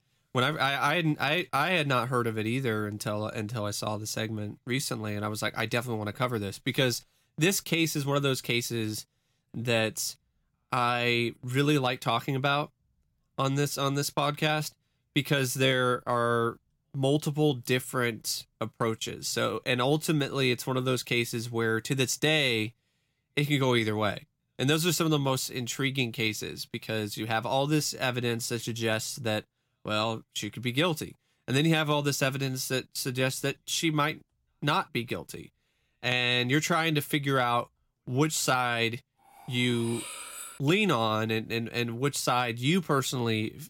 when I I, I, hadn't, I I had not heard of it either until until i saw the segment recently and i was like i definitely want to cover this because this case is one of those cases that i really like talking about on this on this podcast because there are Multiple different approaches. So, and ultimately, it's one of those cases where to this day it can go either way. And those are some of the most intriguing cases because you have all this evidence that suggests that, well, she could be guilty. And then you have all this evidence that suggests that she might not be guilty. And you're trying to figure out which side you lean on and, and, and which side you personally